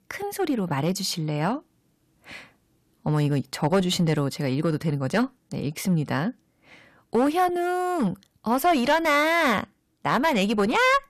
큰 소리로 말해 주실래요? 어머, 이거 적어주신 대로 제가 읽어도 되는 거죠? 네, 읽습니다. 오현웅, 어서 일어나! 나만 애기 보냐?